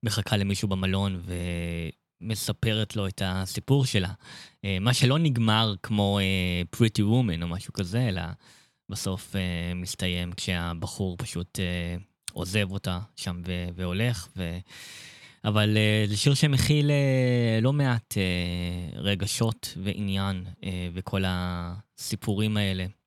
למישהו במלון ומספרת לו את הסיפור שלה, מה שלא נגמר כמו פריטי וומן או משהו כזה, אלא... בסוף uh, מסתיים כשהבחור פשוט uh, עוזב אותה שם והולך. ו... אבל uh, זה שיר שמכיל uh, לא מעט uh, רגשות ועניין uh, וכל הסיפורים האלה